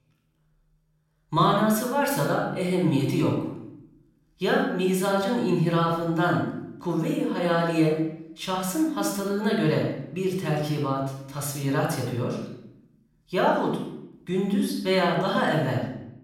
Manası varsa da ehemmiyeti yok. Ya mizacın inhirafından kuvve-i hayaliye şahsın hastalığına göre bir terkibat, tasvirat yapıyor yahut gündüz veya daha evvel